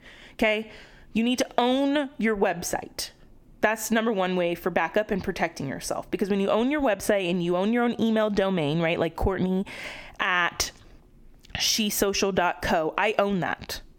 okay you need to own your website that's number one way for backup and protecting yourself because when you own your website and you own your own email domain right like courtney at shesocial.co i own that